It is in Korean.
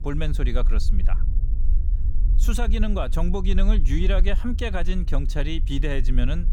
볼멘소리가 그렇습니다. 수사 기능과 정보 기능을 유일하게 함께 가진 경찰이 비대해지면